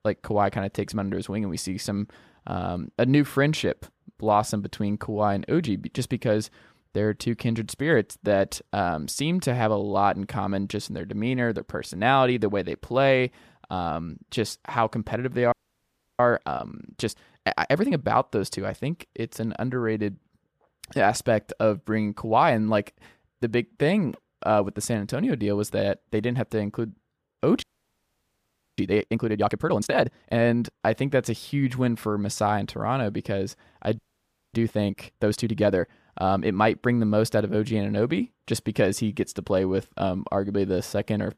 like Kawhi, kind of takes him under his wing, and we see some um, a new friendship blossom between Kawhi and OG, just because they're two kindred spirits that um, seem to have a lot in common, just in their demeanor, their personality, the way they play, um just how competitive they are, um just everything about those two. I think it's an underrated aspect of bringing Kawhi and like the big thing uh with the San Antonio deal was that they didn't have to include OG; they included Jakob Pertl instead, and I think that's a huge win for Masai and Toronto because I do think those two together um it might bring the most out of OG and Anobi, just because he gets to play with um arguably the second or